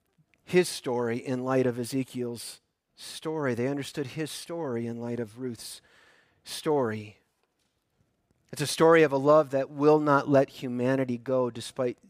his story in light of Ezekiel's story. They understood his story in light of Ruth's story. It's a story of a love that will not let humanity go despite